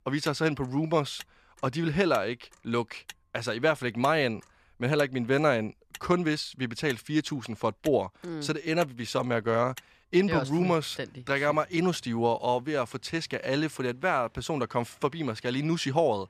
Og vi tager så ind på Rumors. Og de vil heller ikke lukke, altså i hvert fald ikke mig ind, men heller ikke mine venner ind. Kun hvis vi betaler 4.000 for et bord. Mm. Så det ender vi så med at gøre. Ind på Rumors bestandigt. drikker jeg mig endnu stivere, og ved at få af alle. Fordi at hver person, der kommer forbi mig, skal lige nu i håret